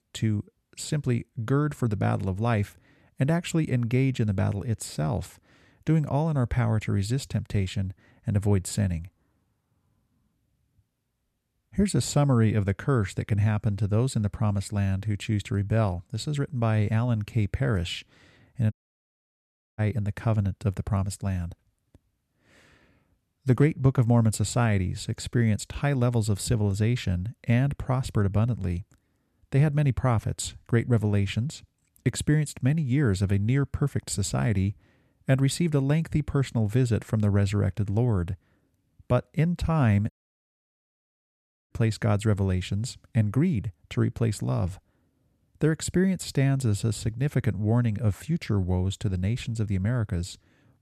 to simply gird for the battle of life and actually engage in the battle itself. Doing all in our power to resist temptation and avoid sinning. Here's a summary of the curse that can happen to those in the Promised Land who choose to rebel. This is written by Alan K. Parrish in an Lehi and the Covenant of the Promised Land. The great Book of Mormon societies experienced high levels of civilization and prospered abundantly. They had many prophets, great revelations, experienced many years of a near perfect society. And received a lengthy personal visit from the resurrected Lord. But in time, replace God's revelations and greed to replace love. Their experience stands as a significant warning of future woes to the nations of the Americas,